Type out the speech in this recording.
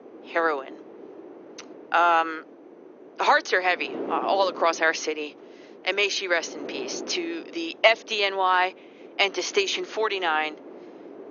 heroine. Um, hearts are heavy uh, all across our city, and may she rest in peace. To the FDNY and to Station Forty Nine,